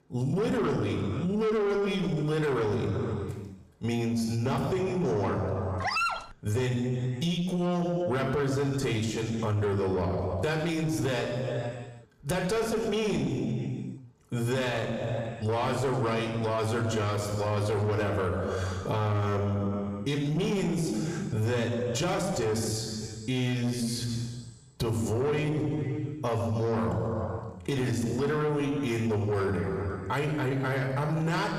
literally, literally, literally means nothing more than equal representation under the law. That means that. That doesn't mean that laws are right, laws are just, laws are whatever. Um, it means that justice is devoid of moral. It is literally in the wording. I, I, I am not.